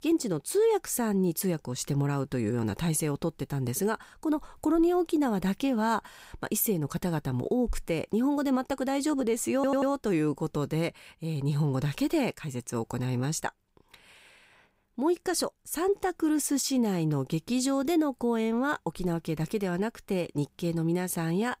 現地の通訳さんに通訳をしてもらうというような体制をとってたんですがこの「コロニア沖縄」だけは異性の方々も多くて日本語で全く大丈夫ですよということで日本語だけで解説を行いました。もう一所サンタクルス市内の劇場での公演は沖縄県だけではなくて日系のの皆皆さささんんんや